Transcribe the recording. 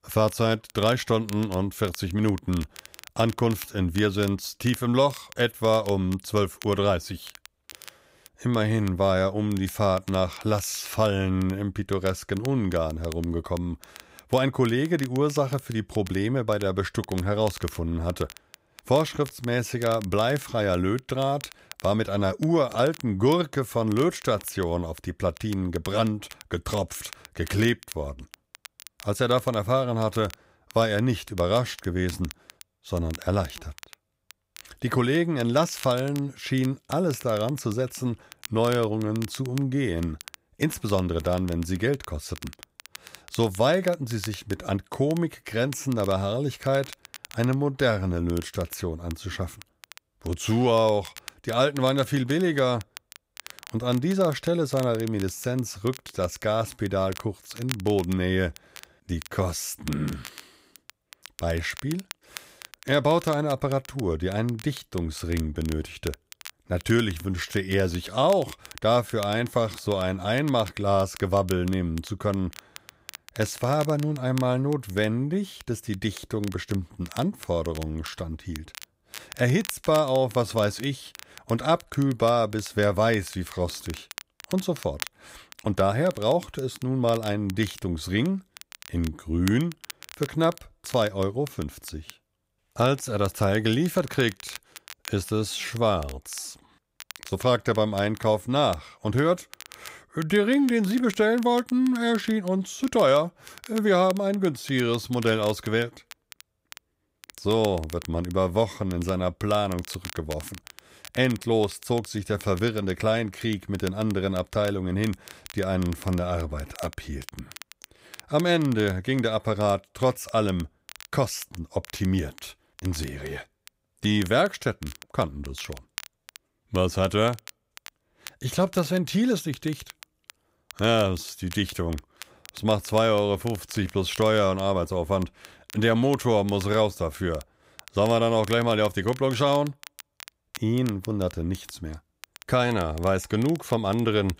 Fahrzeit drei Stunden und vierzig Minuten. Ankunft in Wirsens tiefem Loch etwa um zwölf Uhr Immerhin war er um die Fahrt nach Lassfallen im pittoresken Ungarn herumgekommen, wo ein Kollege die Ursache für die Probleme bei der Bestückung herausgefunden hatte. Vorschriftsmäßiger, bleifreier Lötdraht war mit einer uralten Gurke von Lötstation auf die Platinen gebrannt, getropft, geklebt worden. Als er davon erfahren hatte, war er nicht überrascht gewesen, sondern erleichtert. Die Kollegen in Lassfallen schienen alles daran zu setzen, Neuerungen zu umgehen. Insbesondere dann, wenn sie Geld kosteten. So weigerten sie sich mit an Komik grenzender Beharrlichkeit, eine moderne Lötstation anzuschaffen. Wozu auch? Die alten waren ja viel billiger. Und an dieser Stelle seiner Reminiszenz rückt das Gaspedal kurz in Bodennähe. Die Kosten. Beispiel. Er baute eine Apparatur, die einen Dichtungsring benötigte. Natürlich wünschte er sich auch, dafür einfach so ein Einmachglas gewabbel nehmen zu können. Es war aber nun einmal notwendig, dass die Dichtung bestimmten Anforderungen standhielt. Erhitzbar auf was weiß ich und abkühlbar bis wer weiß wie frostig. Und so fort. Und daher brauchte es nun mal einen Dichtungsring in Grün für knapp zwei Euro fünfzig. Als er das Teil geliefert kriegt, ist es schwarz. So fragt er beim Einkauf nach und hört Der Ring, den Sie bestellen wollten, erschien uns zu teuer. Wir haben ein günstigeres Modell ausgewählt. So wird man über Wochen in seiner Planung zurückgeworfen. Endlos zog sich der verwirrende Kleinkrieg mit den anderen Abteilungen hin, die einen von der Arbeit abhielten. Am Ende ging der Apparat trotz allem kostenoptimiert. »In Serie.« »Die Werkstätten kannten das schon.« »Was hat er?« »Ich glaube, das Ventil ist nicht dicht.« »Ja, das ist die Dichtung. Es macht 2,50 Euro 50 plus Steuer und Arbeitsaufwand. Der Motor muss raus dafür. Sollen wir dann auch gleich mal auf die Kupplung schauen?« Ihn wunderte nichts mehr. Keiner weiß genug vom anderen,